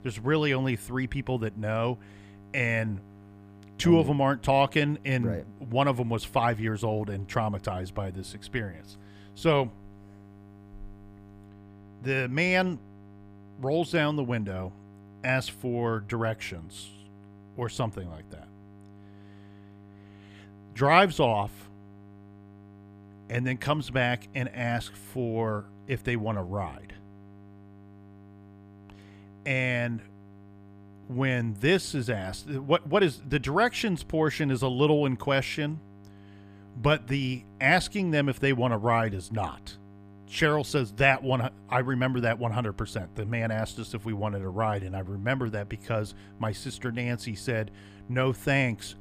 really only 3 people that know and 2 mm-hmm. of them aren't talking and right. one of them was 5 years old and traumatized by this experience. So the man rolls down the window, asks for directions or something like that. Drives off and then comes back and asks for if they want to ride. And when this is asked, what what is the directions portion is a little in question, but the asking them if they want to ride is not. Cheryl says, That one, I remember that 100%. The man asked us if we wanted a ride, and I remember that because my sister Nancy said, No thanks,